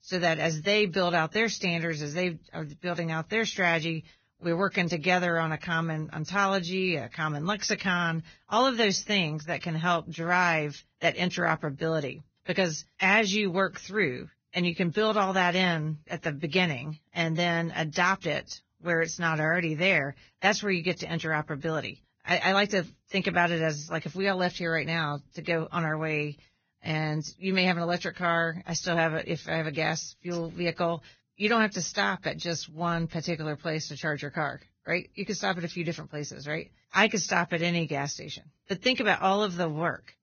so that as they build out their standards, as they are building out their strategy? We're working together on a common ontology, a common lexicon, all of those things that can help drive that interoperability. Because as you work through, and you can build all that in at the beginning, and then adopt it where it's not already there, that's where you get to interoperability. I, I like to think about it as like if we all left here right now to go on our way, and you may have an electric car, I still have a, if I have a gas fuel vehicle you don't have to stop at just one particular place to charge your car right you could stop at a few different places right i could stop at any gas station but think about all of the work